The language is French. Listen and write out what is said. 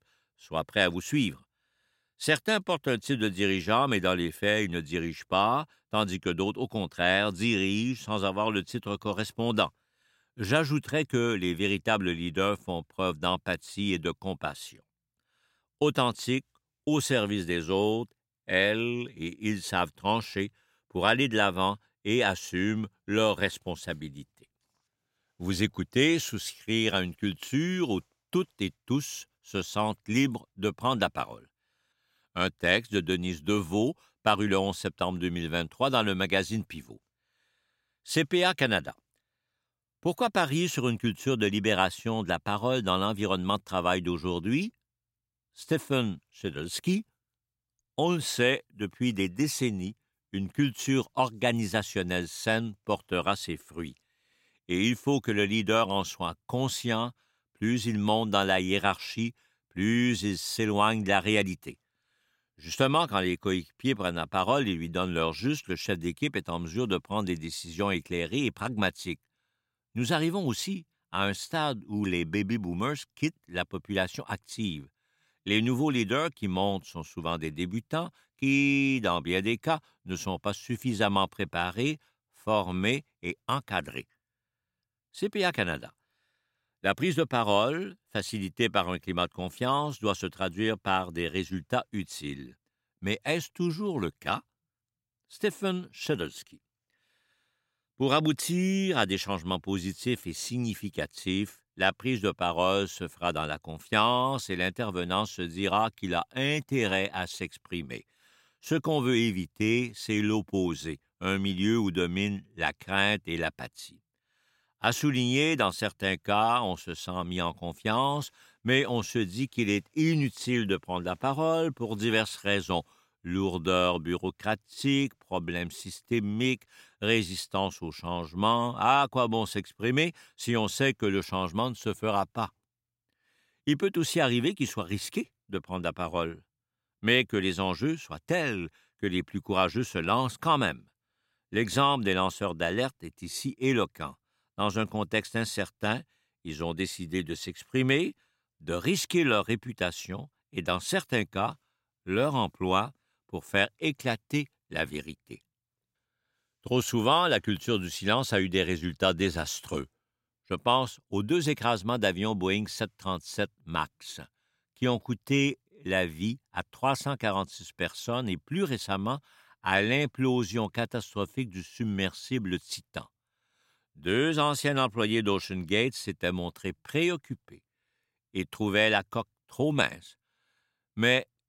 soient prêts à vous suivre certains portent un titre de dirigeant mais dans les faits ils ne dirigent pas tandis que d'autres au contraire dirigent sans avoir le titre correspondant j'ajouterai que les véritables leaders font preuve d'empathie et de compassion Authentiques au service des autres, elles et ils savent trancher pour aller de l'avant et assument leurs responsabilités. Vous écoutez souscrire à une culture où toutes et tous se sentent libres de prendre la parole. Un texte de Denise Deveau paru le 11 septembre 2023 dans le magazine Pivot CPA Canada. Pourquoi parier sur une culture de libération de la parole dans l'environnement de travail d'aujourd'hui Stephen Sedolski, on le sait depuis des décennies, une culture organisationnelle saine portera ses fruits, et il faut que le leader en soit conscient. Plus il monte dans la hiérarchie, plus il s'éloigne de la réalité. Justement, quand les coéquipiers prennent la parole et lui donnent leur juste, le chef d'équipe est en mesure de prendre des décisions éclairées et pragmatiques. Nous arrivons aussi à un stade où les baby boomers quittent la population active. Les nouveaux leaders qui montent sont souvent des débutants qui, dans bien des cas, ne sont pas suffisamment préparés, formés et encadrés. CPA Canada. La prise de parole, facilitée par un climat de confiance, doit se traduire par des résultats utiles. Mais est ce toujours le cas? Stephen Schedelsky. Pour aboutir à des changements positifs et significatifs, la prise de parole se fera dans la confiance et l'intervenant se dira qu'il a intérêt à s'exprimer. Ce qu'on veut éviter, c'est l'opposé, un milieu où dominent la crainte et l'apathie. À souligner, dans certains cas, on se sent mis en confiance, mais on se dit qu'il est inutile de prendre la parole pour diverses raisons. Lourdeur bureaucratique, problèmes systémiques, résistance au changement à quoi bon s'exprimer si on sait que le changement ne se fera pas? Il peut aussi arriver qu'il soit risqué de prendre la parole, mais que les enjeux soient tels que les plus courageux se lancent quand même. L'exemple des lanceurs d'alerte est ici éloquent. Dans un contexte incertain, ils ont décidé de s'exprimer, de risquer leur réputation et, dans certains cas, leur emploi pour faire éclater la vérité. Trop souvent, la culture du silence a eu des résultats désastreux. Je pense aux deux écrasements d'avions Boeing 737 MAX qui ont coûté la vie à 346 personnes et plus récemment à l'implosion catastrophique du submersible Titan. Deux anciens employés d'Ocean Gate s'étaient montrés préoccupés et trouvaient la coque trop mince. Mais,